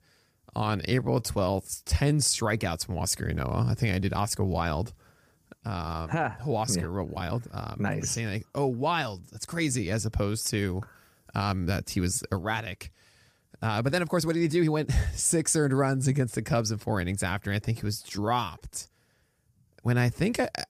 on April twelfth. Ten strikeouts from Oscar I think I did Oscar Wilde. Um Oscar huh. yeah. Wild. Um nice. saying like, oh wild, that's crazy, as opposed to um that he was erratic. Uh but then of course what did he do? He went six earned runs against the Cubs in four innings after I think he was dropped. When I think